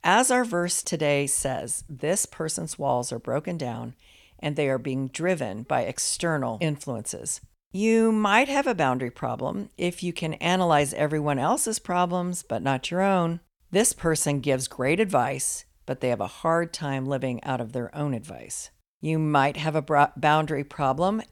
As our verse today says, this person's walls are broken down and they are being driven by external influences. You might have a boundary problem if you can analyze everyone else's problems but not your own. This person gives great advice, but they have a hard time living out of their own advice. You might have a bro- boundary problem